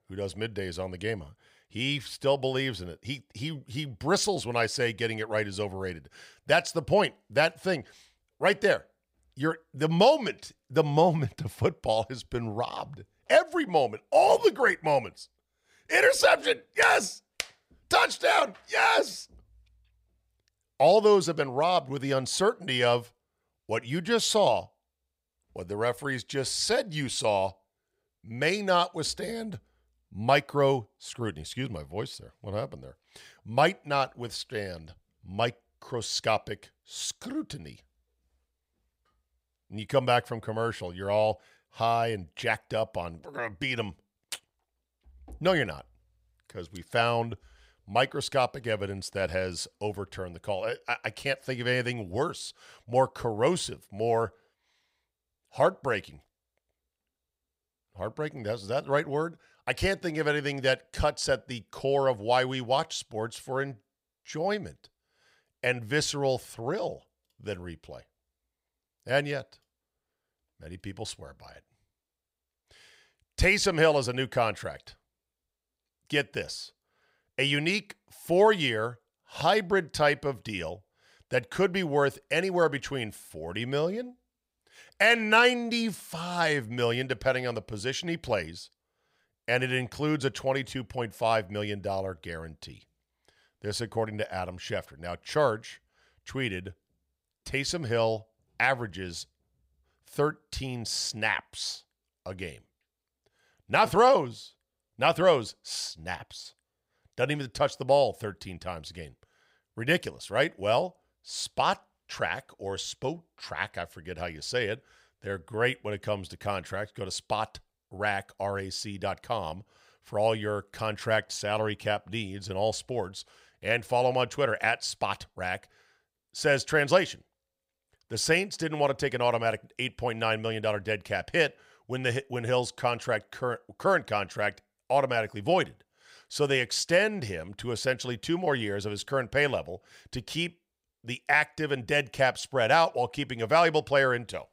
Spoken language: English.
who does middays on the game, he still believes in it. He, he he bristles when I say getting it right is overrated. That's the point. That thing right there. You're, the moment, the moment of football has been robbed. Every moment, all the great moments. Interception, yes. Touchdown, yes. All those have been robbed with the uncertainty of what you just saw, what the referees just said you saw, may not withstand micro scrutiny. Excuse my voice there. What happened there? Might not withstand microscopic scrutiny. When you come back from commercial, you're all high and jacked up on we're going to beat them. No, you're not because we found. Microscopic evidence that has overturned the call. I, I can't think of anything worse, more corrosive, more heartbreaking. Heartbreaking? Is that the right word? I can't think of anything that cuts at the core of why we watch sports for enjoyment and visceral thrill than replay. And yet, many people swear by it. Taysom Hill is a new contract. Get this. A unique four-year hybrid type of deal that could be worth anywhere between $40 40 million and ninety-five million, depending on the position he plays. And it includes a $22.5 million guarantee. This according to Adam Schefter. Now, Charge tweeted, Taysom Hill averages 13 snaps a game. Not throws. Not throws. Snaps. Doesn't even touch the ball thirteen times a game, ridiculous, right? Well, Spot Track or Spot Track—I forget how you say it—they're great when it comes to contracts. Go to Spotrackr.ac.com for all your contract salary cap needs in all sports, and follow them on Twitter at Spotrack. Says translation: The Saints didn't want to take an automatic eight point nine million dollar dead cap hit when the when Hill's contract current current contract automatically voided. So, they extend him to essentially two more years of his current pay level to keep the active and dead cap spread out while keeping a valuable player in tow.